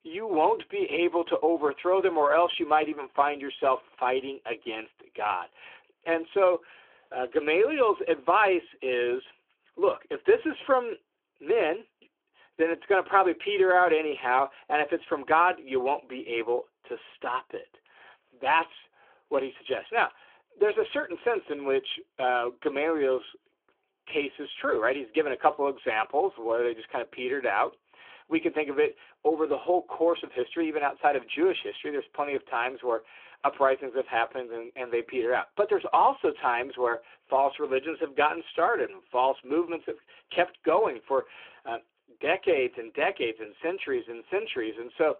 you won't be able to overthrow them, or else you might even find yourself fighting against God. And so uh, Gamaliel's advice is. Look, if this is from men, then it's going to probably peter out anyhow. And if it's from God, you won't be able to stop it. That's what he suggests. Now, there's a certain sense in which uh, Gamaliel's case is true, right? He's given a couple of examples where they just kind of petered out. We can think of it over the whole course of history, even outside of Jewish history. There's plenty of times where uprisings have happened and, and they petered out. But there's also times where false religions have gotten started and false movements have kept going for uh, decades and decades and centuries and centuries. And so